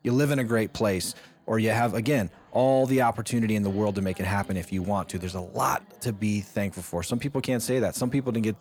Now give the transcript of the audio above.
you live in a great place or you have again all the opportunity in the world to make it happen if you want to there's a lot to be thankful for some people can't say that some people didn't get